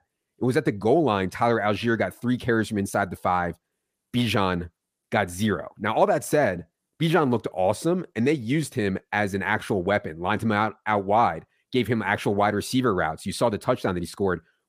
It was at the goal line. Tyler Algier got three carries from inside the five. Bijan got zero. Now, all that said, Bijan looked awesome and they used him as an actual weapon, lined him out, out wide, gave him actual wide receiver routes. You saw the touchdown that he scored